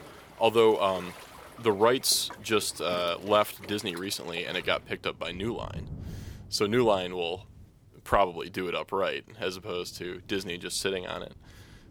although um the rights just uh left disney recently and it got picked up by new line so new line will probably do it upright as opposed to disney just sitting on it